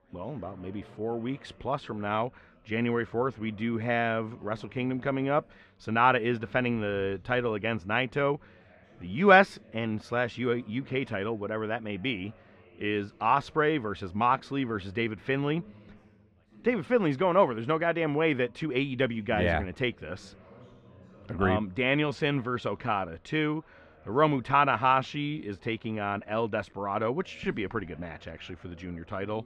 well, about maybe four weeks plus from now, January 4th, we do have Wrestle Kingdom coming up. Sonata is defending the title against Naito. The U.S. and slash U.K. title, whatever that may be, is Osprey versus Moxley versus David Finley. David Finley's going over. There's no goddamn way that two AEW guys yeah. are going to take this. Um, Danielson versus Okada too. Romu Tanahashi is taking on El Desperado, which should be a pretty good match actually for the junior title.